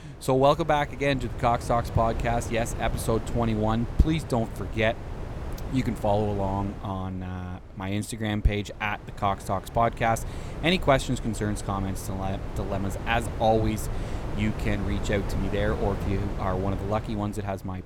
So, welcome back again to the Cox Talks Podcast. Yes, episode 21. Please don't forget, you can follow along on uh, my Instagram page at the Cox Talks Podcast. Any questions, concerns, comments, dile- dilemmas, as always, you can reach out to me there. Or if you are one of the lucky ones that has my